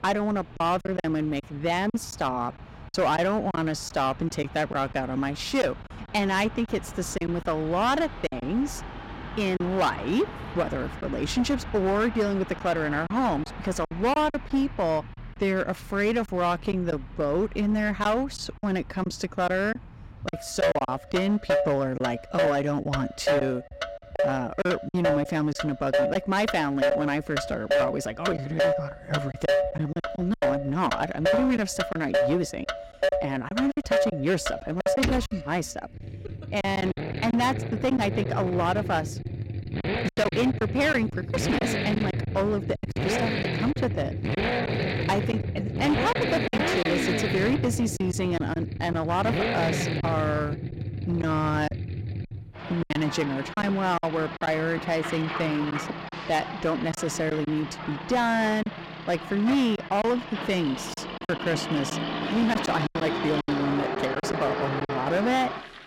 I don't want to bother them and make them stop. So, I don't want to stop and take that rock out of my shoe. And I think it's the same with a lot of things in life, whether it's relationships or dealing with the clutter in our homes, because a lot of people, they're afraid of rocking the boat in their house when it comes to clutter. Like, so often people are like, oh, I don't want to. Uh, or you know, my family's gonna bug me. Like my family, when I first started, we're always like, "Oh, you're gonna declutter everything," and I'm like, "Well, no, I'm not. I'm getting rid of stuff we're not using, and I'm not even touching your stuff. I'm mostly touching my stuff. And and that's the thing. I think a lot of us. So in preparing for Christmas and like all of the extra stuff that comes with it, I think and part of the thing too is it's a very busy season and and a lot of us are not managing our time well we're prioritizing things that don't necessarily need to be done like for me all of the things for christmas pretty much i'm like the only one that cares about a lot of it